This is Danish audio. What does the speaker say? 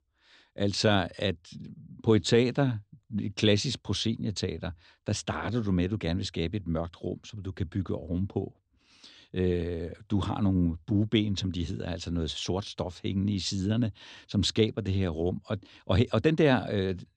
Altså, at på et teater, et klassisk proscenieteater, der starter du med, at du gerne vil skabe et mørkt rum, som du kan bygge ovenpå du har nogle bueben, som de hedder, altså noget sort stof hængende i siderne, som skaber det her rum. Og, og, og den der